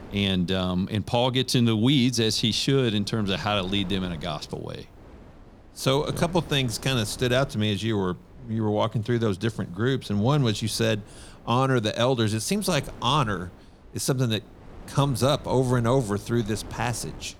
And, um, and Paul gets in the weeds as he should in terms of how to lead them in a gospel way. So, so. a couple of things kind of stood out to me as you were, you were walking through those different groups. And one was you said, honor the elders. It seems like honor is something that comes up over and over through this passage.